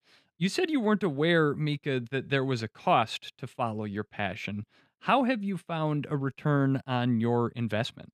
You said you weren't aware, Mika, that there was a cost to follow your passion. How have you found a return on your investment?